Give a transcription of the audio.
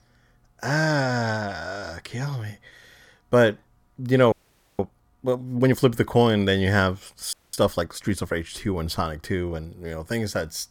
ah kill me but you know when you flip the coin then you have stuff like streets of rage 2 and sonic 2 and you know things that's